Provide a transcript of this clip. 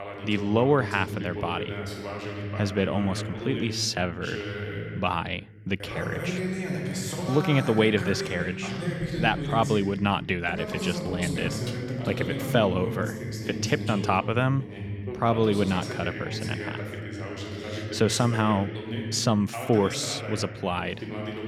The lower half of their body has been almost completely severed by the carriage. Looking at the weight of this carriage, that probably would not do that if it just landed. Like if it fell over, if it tipped on top of them, probably would not cut a person in half. So somehow. Some force was applied